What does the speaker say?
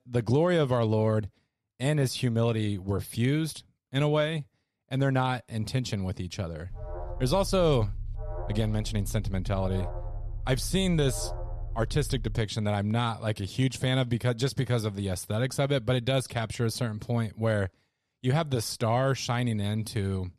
the glory of our lord and his humility were fused in a way and they're not in tension with each other there's also again mentioning sentimentality i've seen this artistic depiction that i'm not like a huge fan of because just because of the aesthetics of it but it does capture a certain point where you have the star shining into